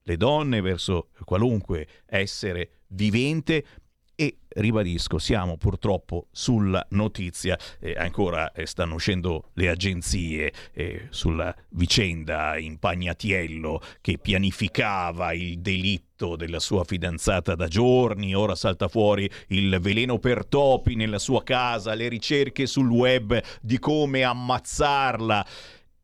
le donne, verso qualunque essere vivente. Ribadisco, siamo purtroppo sulla notizia, eh, ancora eh, stanno uscendo le agenzie eh, sulla vicenda. In Pagnatiello, che pianificava il delitto della sua fidanzata da giorni, ora salta fuori il veleno per topi nella sua casa. Le ricerche sul web di come ammazzarla.